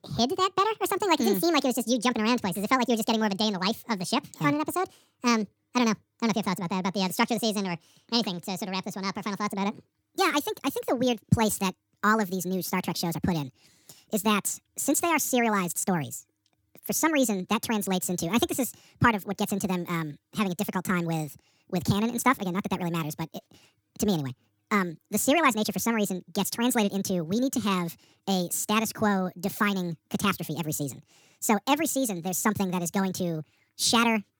hid that better or something. Like it mm. didn't seem like it was just you jumping around places. It felt like you were just getting more of a day in the life of the ship yeah. on an episode. Um, I don't know. I don't know if you have thoughts about that about the uh, the structure of the season or. Anything to sort of wrap this one up our final thoughts about it yeah I think I think the weird place that all of these new Star Trek shows are put in is that since they are serialized stories for some reason that translates into and I think this is part of what gets into them um, having a difficult time with with Canon and stuff again not that that really matters but it to me anyway um. The serialized nature, for some reason, gets translated into we need to have a status quo defining catastrophe every season. So, every season, there's something that is going to shatter